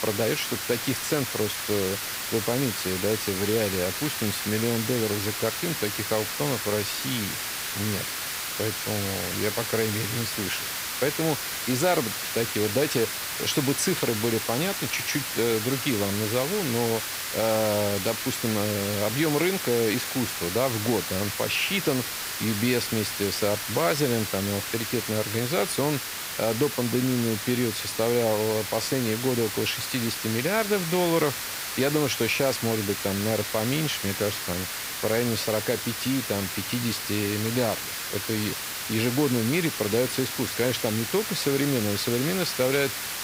продает что-то. Таких цен просто, вы поймите, давайте в реале опустимся, миллион долларов за картину, таких аукционов в России нет. Поэтому я, по крайней мере, не слышал. Поэтому и заработки такие вот, дайте чтобы цифры были понятны, чуть-чуть другие вам назову, но допустим, объем рынка искусства да, в год, он посчитан, UBS вместе с Art Basel, там, авторитетная организация, он до пандемийный период составлял последние годы около 60 миллиардов долларов. Я думаю, что сейчас, может быть, там, наверное, поменьше, мне кажется, там, в районе 45-50 миллиардов. Это ежегодно в мире продается искусство. Конечно, там не только современное, но современное составляет